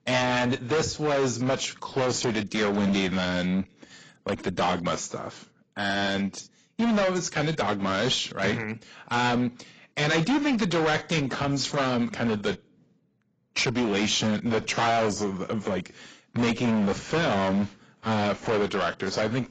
And this was much closer to Dear Wendy than like the dogma stuff. And even though it was kind of dogma-ish, right? Mm-hmm. Um and I do think the directing comes from kind of the tribulation the trials of, of like making the film uh, for the director so i think